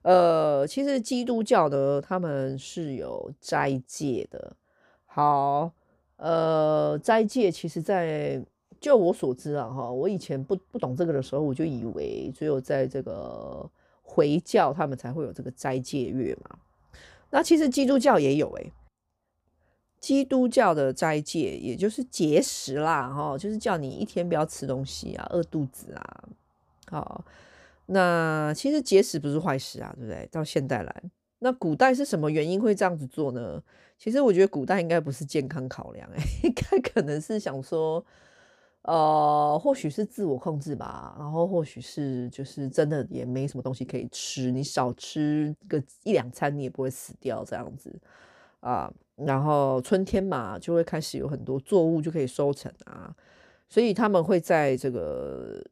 呃，其实基督教呢，他们是有斋戒的，好。呃，斋戒其实在，在就我所知啊，哈，我以前不不懂这个的时候，我就以为只有在这个回教他们才会有这个斋戒月嘛。那其实基督教也有诶。基督教的斋戒也就是节食啦，哈，就是叫你一天不要吃东西啊，饿肚子啊。好，那其实节食不是坏事啊，对不对？到现在来。那古代是什么原因会这样子做呢？其实我觉得古代应该不是健康考量、欸，应该可能是想说，呃，或许是自我控制吧。然后或许是就是真的也没什么东西可以吃，你少吃个一两餐你也不会死掉这样子啊。然后春天嘛就会开始有很多作物就可以收成啊，所以他们会在这个